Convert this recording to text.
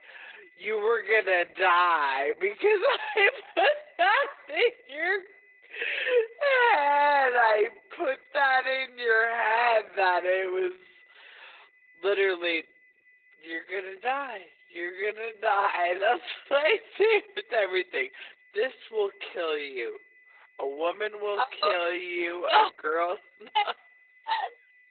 you were gonna die. Because I put that in your head. I put that in your head that it was literally, you're gonna die. You're gonna die. And that's what I say with everything. This will kill you. A woman will oh. kill you. A girl,